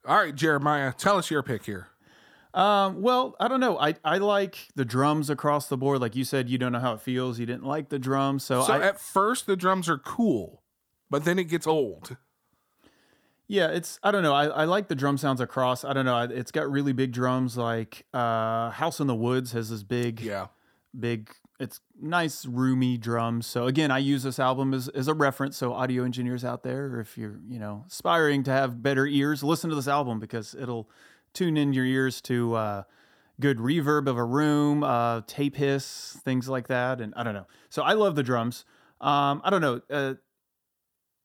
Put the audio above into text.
right jeremiah tell us your pick here um, well i don't know i i like the drums across the board like you said you don't know how it feels you didn't like the drums so, so I, at first the drums are cool but then it gets old yeah it's i don't know i, I like the drum sounds across i don't know it's got really big drums like uh, house in the woods has this big yeah big it's nice roomy drums. so again, I use this album as, as a reference so audio engineers out there or if you're you know aspiring to have better ears, listen to this album because it'll tune in your ears to uh, good reverb of a room, uh, tape hiss, things like that and I don't know. so I love the drums. Um, I don't know uh,